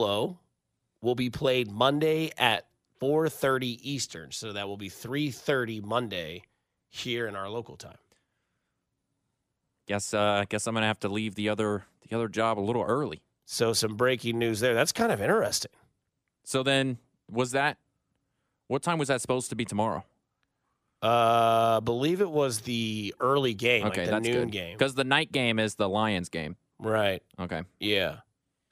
will be played Monday at 4:30 Eastern. So that will be 3:30 Monday here in our local time. I guess, uh, guess I'm going to have to leave the other the other job a little early. So some breaking news there. That's kind of interesting. So then was that What time was that supposed to be tomorrow? Uh believe it was the early game, okay, like the that's noon good. game. Cuz the night game is the Lions game. Right. Okay. Yeah.